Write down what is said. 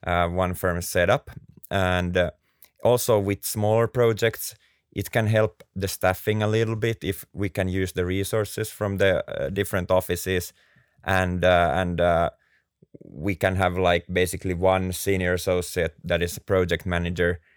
one firm setup. And uh, also with smaller projects, it can help the staffing a little bit if we can use the resources from the uh, different offices. And, uh, and uh, we can have like basically one senior associate that is a project manager